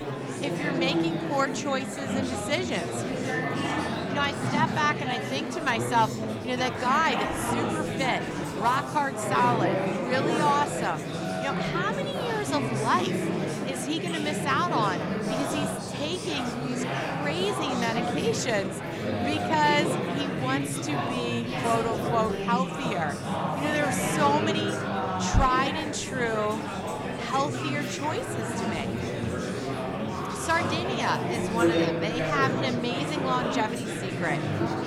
if you're making poor choices and decisions. You know, I step back and I think to myself, you know, that guy that's super fit. Rock hard solid, really awesome. You know, how many years of life is he going to miss out on because he's taking these crazy medications because he wants to be quote unquote healthier? You know, there are so many tried and true healthier choices to make. Sardinia is one of them, they have an amazing longevity secret.